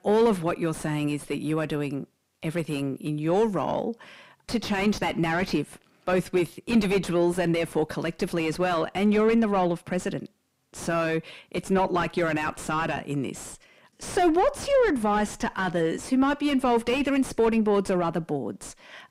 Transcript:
all of what you're saying is that you are doing everything in your role to change that narrative, both with individuals and therefore collectively as well, and you're in the role of President. So it's not like you're an outsider in this. So what's your advice to others who might be involved either in sporting boards or other boards?